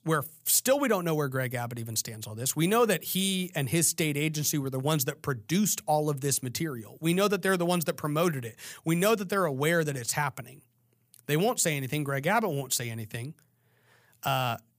where still we don't know where Greg Abbott even stands on this. We know that he and his state agency were the ones that produced all of this material. We know that they're the ones that promoted it. We know that they're aware that it's happening. They won't say anything. Greg Abbott won't say anything. Uh,